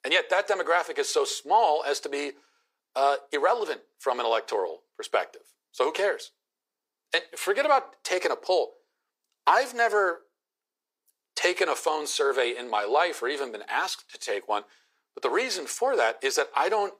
And yet that demographic is so small as to be uh, irrelevant from an electoral perspective. So who cares? And forget about taking a poll. I've never taken a phone survey in my life or even been asked to take one. But the reason for that is that I don't